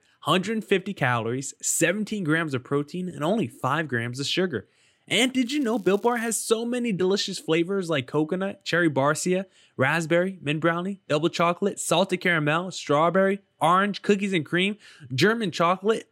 calories, 17 grams of protein, and only five grams of sugar. And did you know Bilt Bar has so many delicious flavors like coconut, cherry Barcia, raspberry, mint brownie, double chocolate, salted caramel, strawberry, orange, cookies and cream, German chocolate.